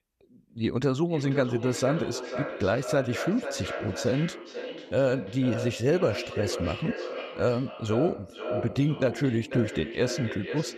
die Untersuchungen sind ganz interessant. Es gibt gleichzeitig 50 Prozent, äh, die sich selber Stress machen so bedingt natürlich durch den ersten Typus